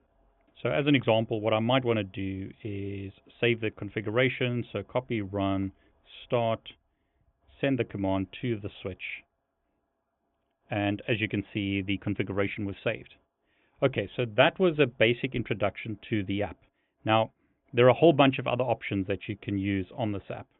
So, as an example, what I might want to do is save the configuration. So, copy, run, start, send the command to the switch. And as you can see, the configuration was saved. Okay, so that was a basic introduction to the app. Now, there are a whole bunch of other options that you can use on this app.